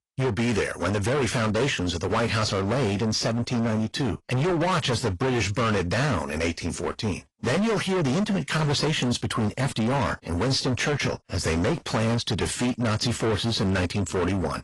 You'll be there when the very foundations of the White House are laid in 1792, and you'll watch as the British burn it down in 1814. Then you'll hear the intimate conversations between FDR and Winston Churchill as they make plans to defeat Nazi forces in 1941.